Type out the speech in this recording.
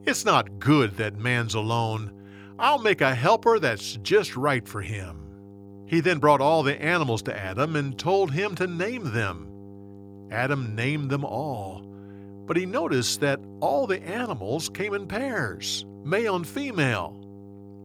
It's not good that man's alone. I'll make a helper that's just right for him. He then brought all the animals to Adam and told him to name them. Adam named them all. But he noticed that all the animals came in pairs male and female.